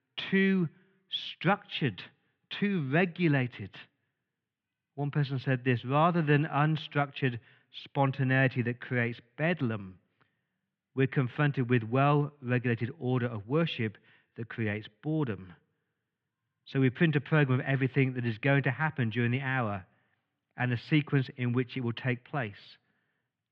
too structured, too regulated? One person said this rather than unstructured spontaneity that creates bedlam, we're confronted with well regulated order of worship that creates boredom. So we print a program of everything that is going to happen during the hour and the sequence in which it will take place